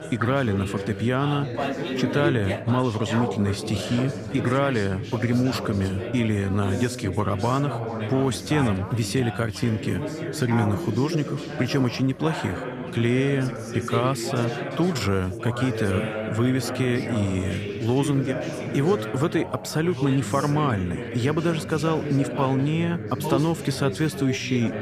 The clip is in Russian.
играли на фортепиано, читали маловразумительные стихи, играли погремушками или на детских барабанах. По стенам висели картинки современных художников, причем очень неплохих. Клея, Пикассо. Тут же какие-то вывески и лозунги. И вот в этой абсолютно неформальной, я бы даже сказал, не вполне обстановке, соответствующей